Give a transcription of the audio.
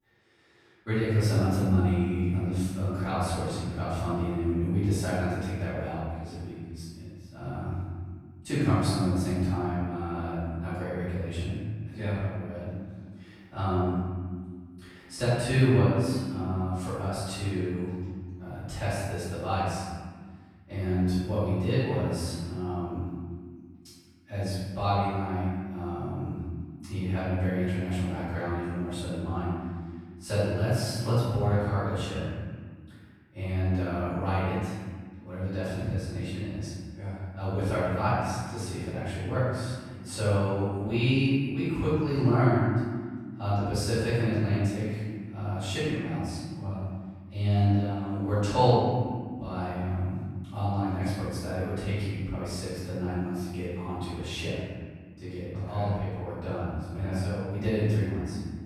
ridiculous amounts of money on the f- on crowdsourcing, crowdfunding, and we decided not to take that route because it'd be just it's uh, too cumbersome at the same time. Uh, not great regulation, as yeah. you probably read. Yeah. Um, step two was uh, for us to uh, test this device. and what we did was, um, as bobby and i, um, he having a very international background, even more so than mine, said, let's let's board a cargo ship and uh, ride it to whatever the de- destination is yeah. uh, with our device to see if it actually works. And so we, we quickly learned uh, the Pacific and Atlantic uh, shipping routes. Wow. And um, we're told by um, online experts that it would take you probably six to nine months to get onto a ship to get okay. all the paperwork done. And yeah. so we did it in 3 months.